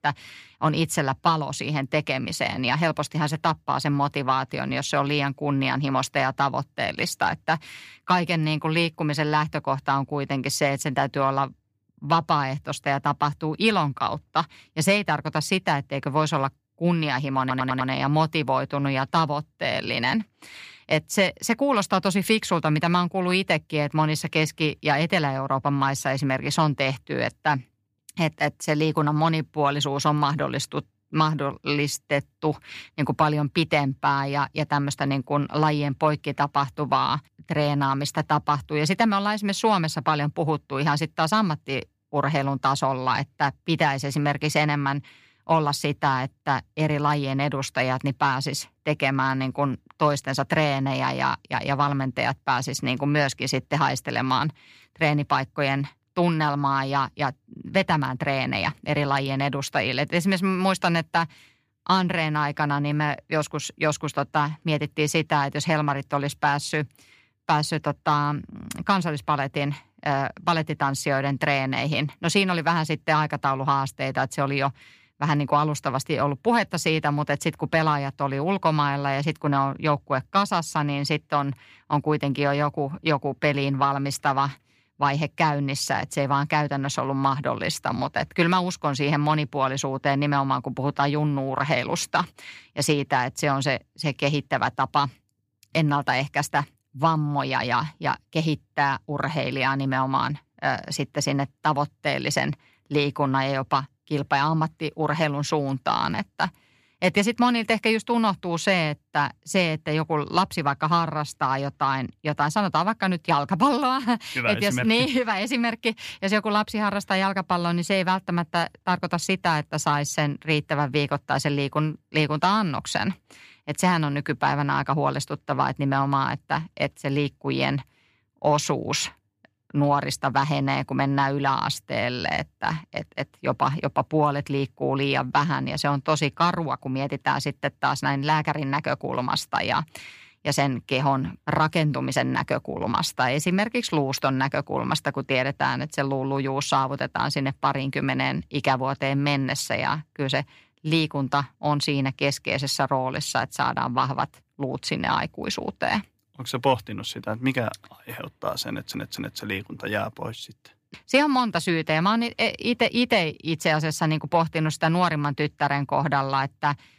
on itsellä palo siihen tekemiseen ja helpostihan se tappaa sen motivaation, jos se on liian kunnianhimosta ja tavoitteellista. Että kaiken niin liikkumisen lähtökohta on kuitenkin se, että sen täytyy olla vapaaehtoista ja tapahtuu ilon kautta. Ja se ei tarkoita sitä, etteikö voisi olla kunnianhimoinen ja motivoitunut ja tavoitteellinen. Se, se kuulostaa tosi fiksulta, mitä mä oon kuullut itsekin, että monissa keski- ja etelä-Euroopan maissa esimerkiksi on tehty, että, että, että se liikunnan monipuolisuus on mahdollistettu niin kuin paljon pitempää ja, ja tämmöistä niin kuin lajien poikki tapahtuvaa treenaamista tapahtuu. Ja sitä me ollaan esimerkiksi Suomessa paljon puhuttu ihan sitten taas ammatti- urheilun tasolla, että pitäisi esimerkiksi enemmän olla sitä, että eri lajien edustajat niin pääsis tekemään niin kuin toistensa treenejä ja, ja, ja valmentajat pääsis niin kuin myöskin sitten haistelemaan treenipaikkojen tunnelmaa ja, ja vetämään treenejä eri lajien edustajille. Et esimerkiksi muistan, että Andreen aikana niin me joskus, joskus tota mietittiin sitä, että jos Helmarit olisi päässyt päässy tota kansallispaletin valettitanssijoiden treeneihin. No siinä oli vähän sitten aikatauluhaasteita, että se oli jo vähän niin kuin alustavasti ollut puhetta siitä, mutta sitten kun pelaajat oli ulkomailla ja sitten kun ne on joukkue kasassa, niin sitten on, on, kuitenkin jo joku, joku, peliin valmistava vaihe käynnissä, että se ei vaan käytännössä ollut mahdollista, mutta kyllä mä uskon siihen monipuolisuuteen nimenomaan, kun puhutaan junnuurheilusta ja siitä, että se on se, se kehittävä tapa ennaltaehkäistä vammoja ja, ja kehittää urheilijaa nimenomaan ö, sitten sinne tavoitteellisen liikunnan ja jopa kilpa- ja ammattiurheilun suuntaan, että et, ja sitten monilta ehkä just unohtuu se, että se, että joku lapsi vaikka harrastaa jotain, jotain sanotaan vaikka nyt jalkapalloa. Hyvä et esimerkki. jos, Niin, hyvä esimerkki. Jos joku lapsi harrastaa jalkapalloa, niin se ei välttämättä tarkoita sitä, että saisi sen riittävän viikoittaisen liikun, liikuntaannoksen. Et, sehän on nykypäivänä aika huolestuttavaa, että nimenomaan, että, et se liikkujien osuus nuorista vähenee, kun mennään yläasteelle, että, että, että jopa, jopa puolet liikkuu liian vähän. Ja se on tosi karua, kun mietitään sitten taas näin lääkärin näkökulmasta ja, ja sen kehon rakentumisen näkökulmasta. Esimerkiksi luuston näkökulmasta, kun tiedetään, että se luulujuus saavutetaan sinne parinkymmeneen ikävuoteen mennessä. Ja kyllä se liikunta on siinä keskeisessä roolissa, että saadaan vahvat luut sinne aikuisuuteen. Onko se pohtinut sitä, että mikä aiheuttaa sen, että se liikunta jää pois sitten? Siinä on monta syytä ja mä oon itse itse asiassa niin pohtinut sitä nuorimman tyttären kohdalla, että